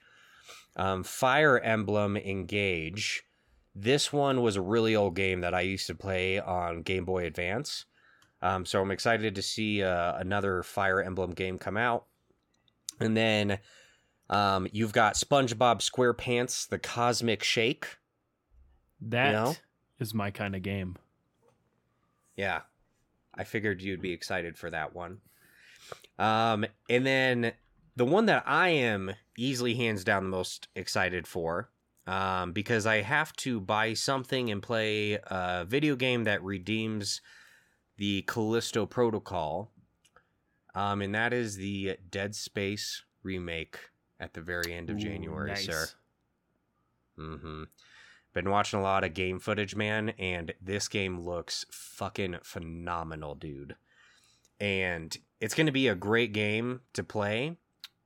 um, fire emblem engage this one was a really old game that i used to play on game boy advance um, so i'm excited to see uh, another fire emblem game come out and then um, you've got spongebob squarepants the cosmic shake that you know? is my kind of game yeah i figured you'd be excited for that one um, and then the one that i am Easily, hands down, the most excited for um, because I have to buy something and play a video game that redeems the Callisto protocol. Um, and that is the Dead Space remake at the very end of Ooh, January, nice. sir. Mm hmm. Been watching a lot of game footage, man. And this game looks fucking phenomenal, dude. And it's going to be a great game to play